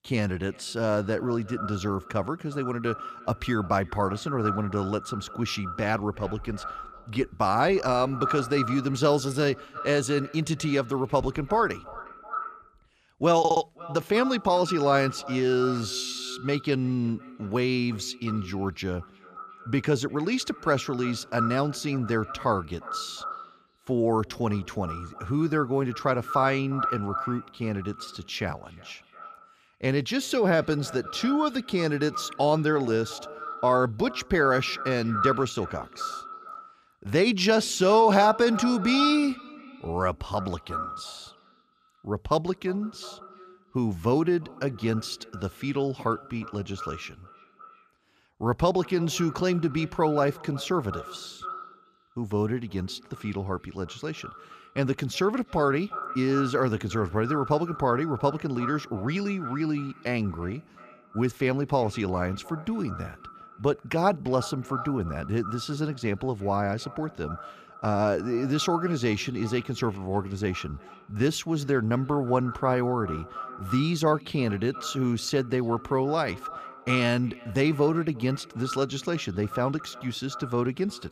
candidates uh, that really didn't deserve cover because they wanted to appear bipartisan or they wanted to let some squishy bad Republicans. Get by um, because they view themselves as a as an entity of the Republican Party. Well, the Family Policy Alliance is making waves in Georgia because it released a press release announcing their targets for 2020, who they're going to try to find and recruit candidates to challenge. And it just so happens that two of the candidates on their list are Butch Parrish and Deborah Silcox. They just so happen to be Republicans. Republicans who voted against the fetal heartbeat legislation. Republicans who claim to be pro life conservatives who voted against the fetal heartbeat legislation. And the conservative party is, or the conservative party, the Republican party, Republican leaders, really, really angry with Family Policy Alliance for doing that. But God bless them for doing that. This is an example of why I support them. Uh, this organization is a conservative organization. This was their number one priority. These are candidates who said they were pro life, and they voted against this legislation. They found excuses to vote against